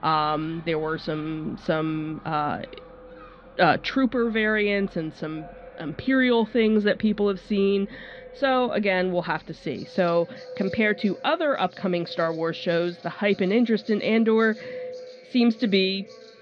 Um, there were some some uh, uh, trooper variants and some Imperial things that people have seen. So, again, we'll have to see. So, compared to other upcoming Star Wars shows, the hype and interest in Andor seems to be